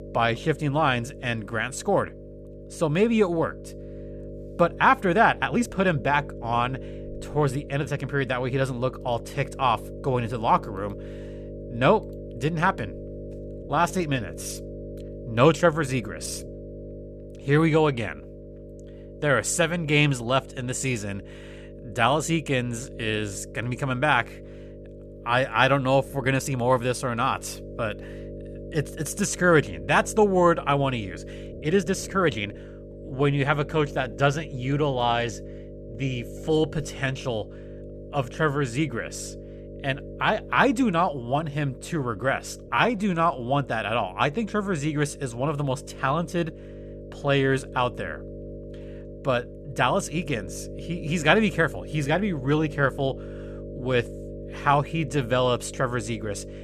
by shifting lines and Grant scored. So maybe it worked. But after that, at least put him back on towards the end of the second period. That way he doesn't look all ticked off going into the locker room. Nope, didn't happen. Last eight minutes. No Trevor Zegris. Here we go again. There are seven games left in the season. Dallas Eakins is going to be coming back. I, I don't know if we're going to see more of this or not, but it's it's discouraging. That's the word I want to use. It is discouraging. When you have a coach that doesn't utilize the full potential of Trevor Zegras, and I, I do not want him to regress. I do not want that at all. I think Trevor Zegras is one of the most talented players out there. But Dallas Eakins, he, he's got to be careful. He's got to be really careful with how he develops Trevor Zegras,